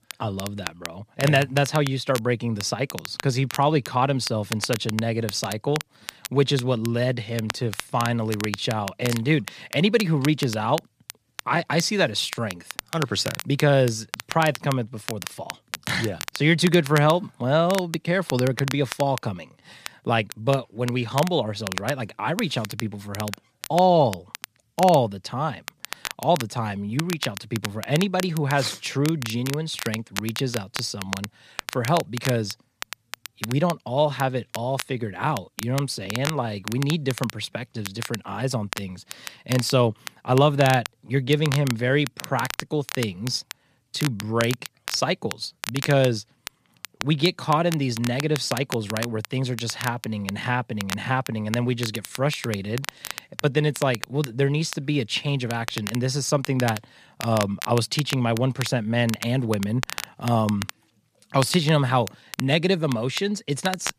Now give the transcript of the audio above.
I love that, bro. And that, that's how you start breaking the cycles because he probably caught himself in such a negative cycle, which is what led him to finally reach out. And dude, anybody who reaches out, I, I see that as strength 100% because pride cometh before the fall yeah so you're too good for help well be careful there could be a fall coming like but when we humble ourselves right like i reach out to people for help all all the time all the time you reach out to people for anybody who has true genuine strength reaches out to someone for help because we don't all have it all figured out. You know what I'm saying? Like, we need different perspectives, different eyes on things. And so, I love that you're giving him very practical things to break cycles because we get caught in these negative cycles, right? Where things are just happening and happening and happening. And then we just get frustrated. But then it's like, well, there needs to be a change of action. And this is something that um, I was teaching my 1% men and women. Um, I was teaching him how negative emotions. It's not.